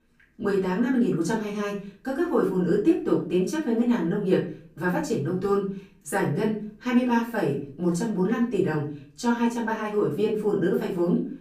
18 năm 1922, các cấp hội phụ nữ tiếp tục tiến chấp với Ngân hàng Nông nghiệp và Phát triển Nông thôn giải ngân 23,145 tỷ đồng cho 232 hội viên phụ nữ vay vốn,